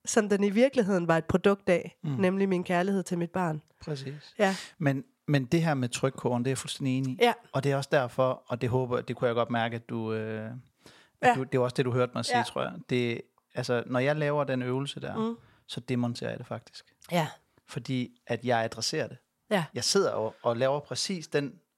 som den i virkeligheden var et produkt af, mm. nemlig min kærlighed til mit barn. Præcis. Ja. Men men det her med trykkoven, det er jeg fuldstændig enig i. Ja. Og det er også derfor, og det håber det kunne jeg godt mærke, at du, at ja. du det er også det, du hørte mig ja. sige, tror jeg. Det, altså, når jeg laver den øvelse der, mm. så demonterer jeg det faktisk. Ja. Fordi at jeg adresserer det. Ja. Jeg sidder og, og laver præcis den